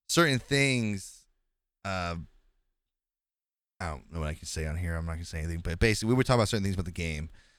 certain things. Uh, I don't know what I can say on here. I'm not gonna say anything. But basically, we were talking about certain things about the game,